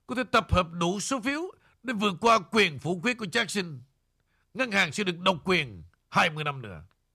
có thể tập hợp đủ số phiếu để vượt qua quyền phủ quyết của Jackson, ngân hàng sẽ được độc quyền 20 năm nữa.